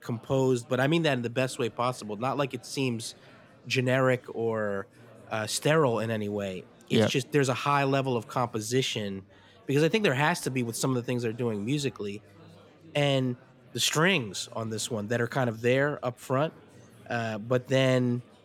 composed, but I mean that in the best way possible. Not like it seems generic or uh, sterile in any way. It's yep. just there's a high level of composition because I think there has to be with some of the things they're doing musically and the strings on this one that are kind of there up front, uh, but then.